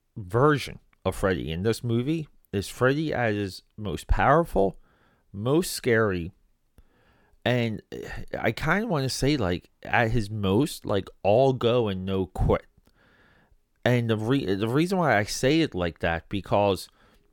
version of Freddy in this movie is Freddy at his most powerful, most scary. And I kind of want to say, like, at his most, like, all go and no quit. And the re- the reason why I say it like that because